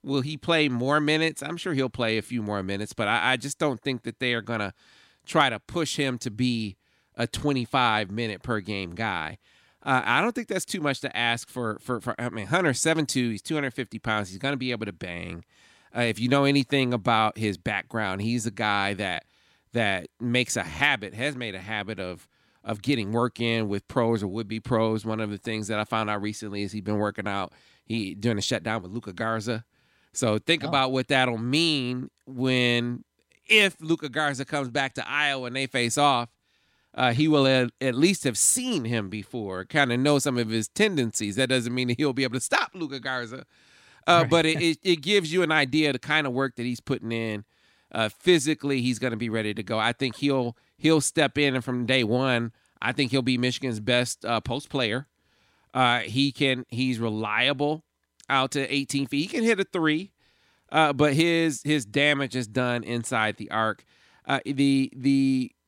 will he play more minutes i'm sure he'll play a few more minutes but i, I just don't think that they are gonna try to push him to be a 25 minute per game guy uh, i don't think that's too much to ask for for, for i mean hunter 7 he's 250 pounds he's gonna be able to bang uh, if you know anything about his background he's a guy that that makes a habit has made a habit of of getting work in with pros or would-be pros one of the things that i found out recently is he's been working out he doing a shutdown with luca garza so think oh. about what that'll mean when if luca garza comes back to iowa and they face off uh, he will at least have seen him before kind of know some of his tendencies that doesn't mean that he'll be able to stop luca garza uh, right. but it, it, it gives you an idea of the kind of work that he's putting in uh, physically, he's going to be ready to go. I think he'll he'll step in, and from day one, I think he'll be Michigan's best uh, post player. Uh, he can he's reliable out to eighteen feet. He can hit a three, uh, but his his damage is done inside the arc. Uh, the The